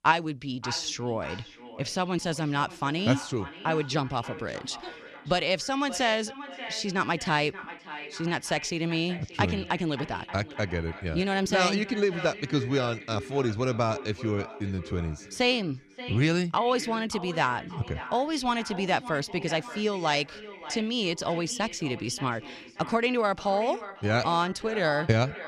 i would be destroyed if someone says I'm not funny, That's true. I would jump off a bridge. But if someone says she's not my type, she's not sexy to me, I can I can live with that. I, I get it. Yeah. You know what I'm saying? No, you can live with that because we are in our 40s. What about if you were in the twenties? Same. Really? I always wanted to be that. Okay. Always wanted to be that first because I feel like to me it's always sexy to be smart. According to our poll yeah. on Twitter, yeah.